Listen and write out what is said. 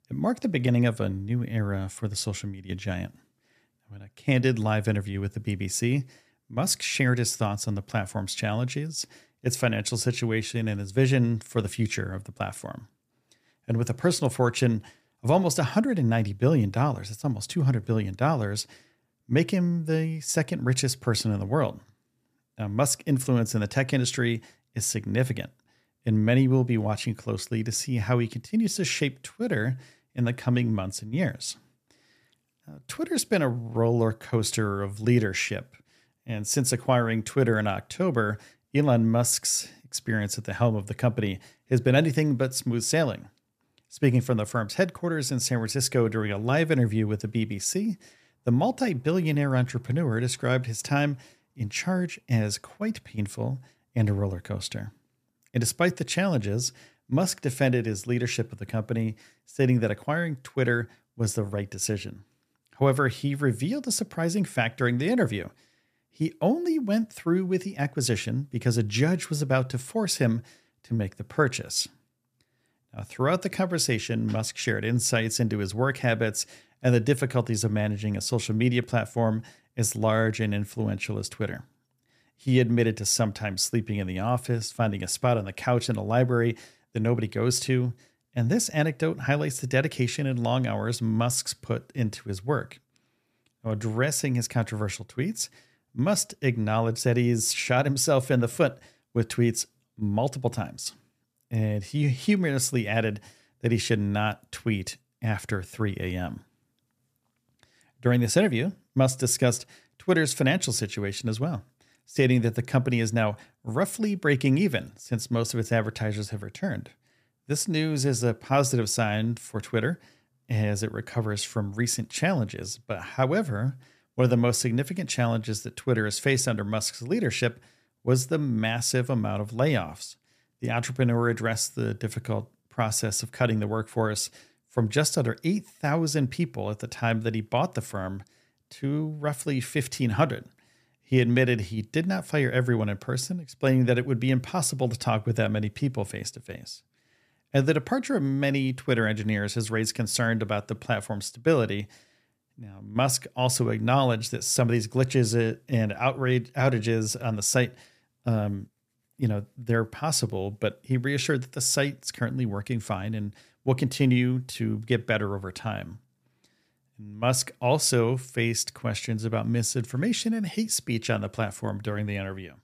it marked the beginning of a new era for the social media giant. In a candid live interview with the BBC, Musk shared his thoughts on the platform's challenges, its financial situation, and his vision for the future of the platform. And with a personal fortune of almost $190 billion, it's almost $200 billion, make him the second richest person in the world. Now, Musk's influence in the tech industry is significant, and many will be watching closely to see how he continues to shape Twitter in the coming months and years. Now, Twitter's been a roller coaster of leadership. And since acquiring Twitter in October, Elon Musk's experience at the helm of the company has been anything but smooth sailing. Speaking from the firm's headquarters in San Francisco during a live interview with the BBC, the multi billionaire entrepreneur described his time in charge as quite painful and a roller coaster. And despite the challenges, Musk defended his leadership of the company, stating that acquiring Twitter was the right decision. However, he revealed a surprising fact during the interview he only went through with the acquisition because a judge was about to force him to make the purchase. Now, throughout the conversation, Musk shared insights into his work habits and the difficulties of managing a social media platform as large and influential as Twitter. He admitted to sometimes sleeping in the office, finding a spot on the couch in a library that nobody goes to, and this anecdote highlights the dedication and long hours Musk's put into his work. Now, addressing his controversial tweets, Musk acknowledged that he's shot himself in the foot with tweets multiple times. And he humorously added that he should not tweet after 3 a.m. During this interview, Musk discussed Twitter's financial situation as well, stating that the company is now roughly breaking even since most of its advertisers have returned. This news is a positive sign for Twitter as it recovers from recent challenges. But, however, one of the most significant challenges that Twitter has faced under Musk's leadership was the massive amount of layoffs. The entrepreneur addressed the difficult process of cutting the workforce from just under 8,000 people at the time that he bought the firm to roughly 1,500. He admitted he did not fire everyone in person, explaining that it would be impossible to talk with that many people face to face. And the departure of many Twitter engineers has raised concern about the platform's stability. Now, Musk also acknowledged that some of these glitches and outrage, outages on the site. Um, you know, they're possible, but he reassured that the site's currently working fine and will continue to get better over time. Musk also faced questions about misinformation and hate speech on the platform during the interview.